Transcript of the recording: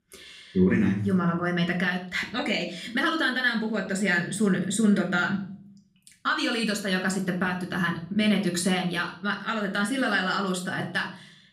Juuri näin. Jumala voi meitä käyttää. Okei, me halutaan tänään puhua tosiaan sun, sun tota, avioliitosta, joka sitten päättyi tähän menetykseen. Ja aloitetaan sillä lailla alusta, että